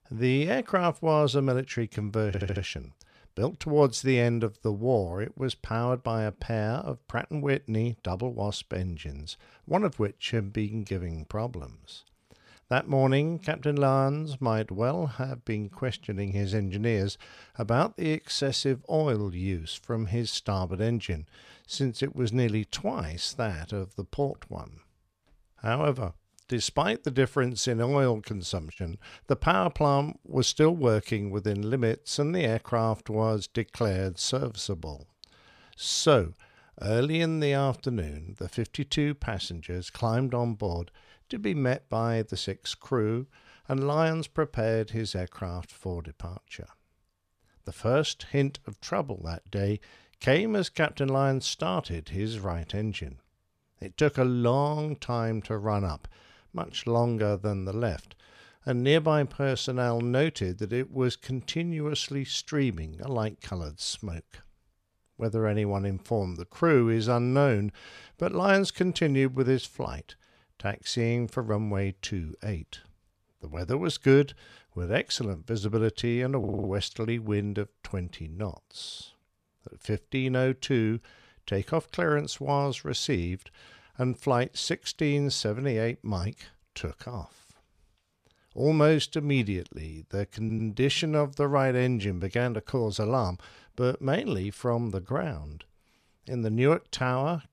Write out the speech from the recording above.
the aircraft was a military conversion built towards the end of the war. it was powered by a pair of pratt & whitney double wasp engines, one of which had been giving problems. That morning, Captain Lyons might well have been questioning his engineers about the excessive oil use from his starboard engine, since it was nearly twice that of the port one. However, despite the difference in oil consumption, the power plant was still working within limits and the aircraft was declared serviceable. So, Early in the afternoon, the fifty-two passengers climbed on board to be met by the six crew, and Lyons prepared his aircraft for departure. The first hint of trouble that day came as Captain Lyons started his right engine. It took a long time to run up, much longer than the left, and nearby personnel noted that it was continuously streaming a light-coloured smoke. Whether anyone informed the crew is unknown, but Lyons continued with his flight, taxiing for runway 28. The weather was good, with excellent visibility and a westerly wind of 20 knots. At 15.02 takeoff off clearance was received and flight 1678 Mike took off. Almost immediately, the condition of the right engine began to cause alarm, but mainly from the ground. In the Newark Tower,